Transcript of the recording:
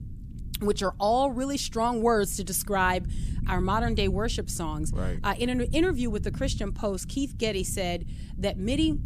which are all really strong words to describe our modern day worship songs. Right. Uh, in an interview with the Christian Post, Keith Getty said that many,